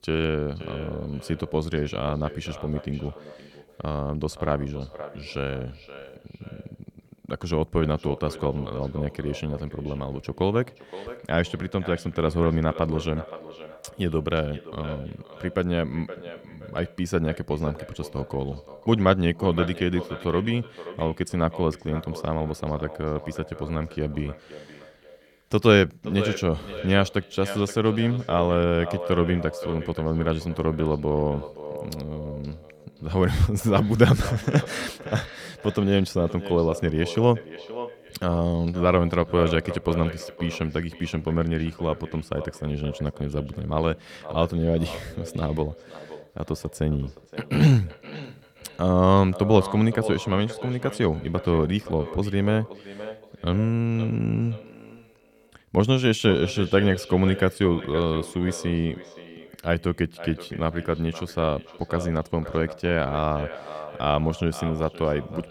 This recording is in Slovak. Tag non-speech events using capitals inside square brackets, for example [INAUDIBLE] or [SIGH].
um, si to pozrieš a napíšeš po meetingu uh, do správy, že, že akože odpoveď na tú otázku alebo nejaké riešenie na ten problém alebo čokoľvek. A ešte pri tomto, ak som teraz hovoril, mi napadlo, že je dobré um, prípadne aj písať nejaké poznámky počas toho kolu. Buď mať niekoho dedicated, kto to robí, alebo keď si na kole s klientom sám alebo sama, tak písať tie poznámky, aby... Toto je niečo, čo nie až tak často zase robím, ale keď to robím, tak som potom veľmi rád, že som to robil, lebo um, hovorím, zabudám, [LAUGHS] potom neviem, čo sa na tom kole vlastne riešilo. Um, zároveň treba povedať, že aj keď tie poznámky spíšem, tak ich píšem pomerne rýchlo a potom sa aj tak stane, že niečo nakoniec zabudnem, ale, ale to nevadí, [LAUGHS] snaha bola a to sa cení. [CLEARS THROAT] um, to bolo s komunikáciou, ešte máme niečo s komunikáciou? Iba to rýchlo pozrieme. Um, možno, že ešte, ešte tak nejak s komunikáciou e, súvisí, aj to, keď, keď, napríklad niečo sa pokazí na tvojom projekte a, a, možno, že si za to aj buď